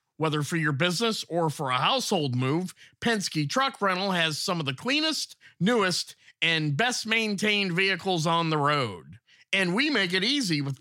whether for your business or for a household move, Penske Truck Rental has some of the cleanest, newest, and best maintained vehicles on the road. And we make it easy with